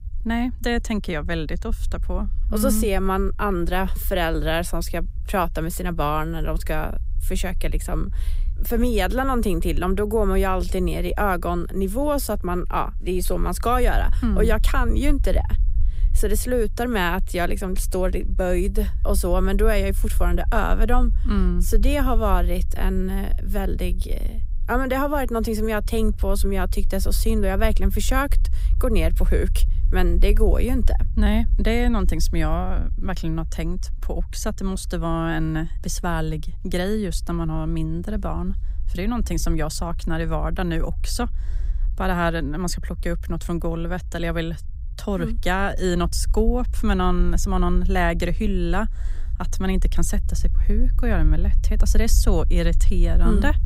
Nej, det tänker jag väldigt ofta på. Mm. Och så ser man andra föräldrar som ska prata med sina barn Eller de ska försöka liksom förmedla någonting till dem. Då går man ju alltid ner i ögonnivå. Så att man, ja, Det är ju så man ska göra. Mm. Och jag kan ju inte det. Så det slutar med att jag liksom står böjd, och så. men då är jag ju fortfarande över dem. Mm. Så det har varit en väldig... Ja, men det har varit någonting som jag har tänkt på som jag tyckte är så synd. Och Jag har verkligen försökt gå ner på huk, men det går ju inte. Nej, Det är någonting som jag verkligen har tänkt på också. Att det måste vara en besvärlig grej just när man har mindre barn. För Det är någonting som jag saknar i vardagen nu också. Bara det här när man ska plocka upp något från golvet eller jag vill torka mm. i något skåp med någon, som har någon lägre hylla. Att man inte kan sätta sig på huk och göra det med lätthet. Alltså det är så irriterande.